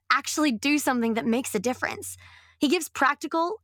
actually do something that makes a difference. He gives practical,